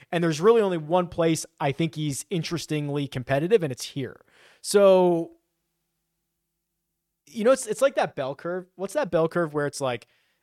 and there's really only one place i think he's interestingly competitive and it's here so you know it's it's like that bell curve what's that bell curve where it's like